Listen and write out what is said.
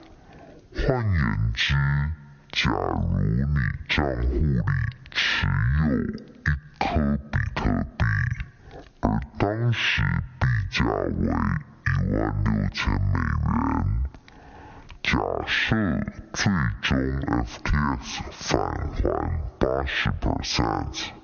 换言之，假如你账户里持有一颗比特币，而当时币价为一万六千美元，假设最终 FTX 返还八十 percent，